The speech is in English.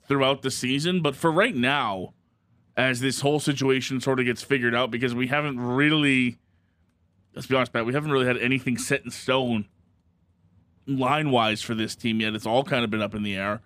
throughout the season, but for right now, as this whole situation sort of gets figured out, because we haven't really let's be honest, Pat, we haven't really had anything set in stone line wise for this team yet. It's all kind of been up in the air.